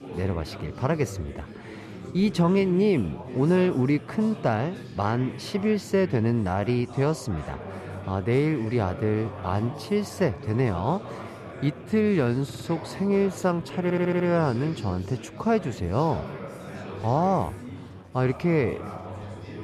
내려가시길 바라겠습니다. 이정혜님, 오늘 우리 큰딸 만 11세 되는 날이 되었습니다. 아, 내일 우리 아들 만 7세 되네요. 이틀 연속 생일상 차려야 하는 저한테 축하해 주세요. 아. 아 이렇게